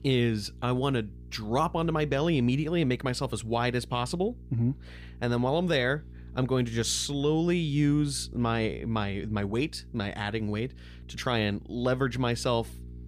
is I want to drop onto my belly immediately and make myself as wide as possible. Mm-hmm. And then while I'm there, I'm going to just slowly use my my my weight, my adding weight to try and leverage myself